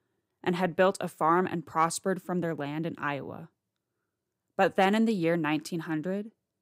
and had built a farm and prospered from their land in Iowa. But then, in the year 1900,